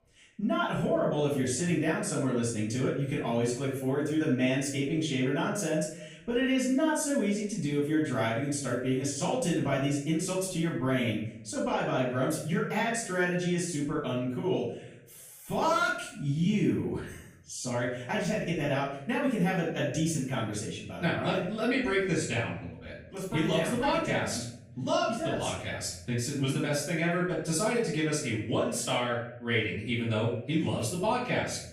Not horrible if you're sitting down somewhere listening to it. You can always click forward through the manscaping shaver nonsense, but it is not so easy to do if you're driving and start being assaulted by these insults to your brain. So bye bye, Grumps. Your ad strategy is super uncool. Fuck you. Sorry, I just had to get that out. Now we can have a, a decent conversation about it, now, Brian. Let, let me break this down a little bit. Let's break he it loves down. the break podcast. Loves he the podcast. Thinks it was mm-hmm. the best thing ever but decided to give us a 1-star rating even though he loves the podcast.